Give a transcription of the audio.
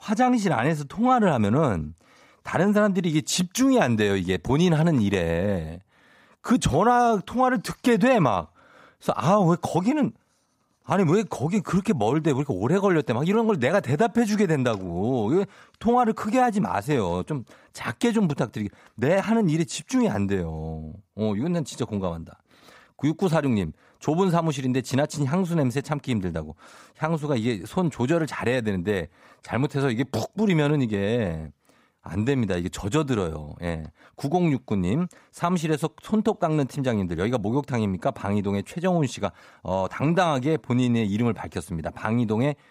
화장실 안에서 통화를 하면은 다른 사람들이 이게 집중이 안 돼요. 이게 본인 하는 일에 그 전화 통화를 듣게 돼막아왜 거기는 아니 왜 거기 그렇게 멀대? 왜 이렇게 오래 걸렸대? 막 이런 걸 내가 대답해주게 된다고 통화를 크게 하지 마세요. 좀 작게 좀 부탁드리게 내 네, 하는 일에 집중이 안 돼요. 어 이건 난 진짜 공감한다. 구육구사육님 좁은 사무실인데 지나친 향수 냄새 참기 힘들다고 향수가 이게 손 조절을 잘해야 되는데 잘못해서 이게 푹 뿌리면은 이게 안 됩니다 이게 젖어 들어요. 예. 9069님 사무실에서 손톱 깎는 팀장님들 여기가 목욕탕입니까? 방이동의 최정훈 씨가 어, 당당하게 본인의 이름을 밝혔습니다. 방이동의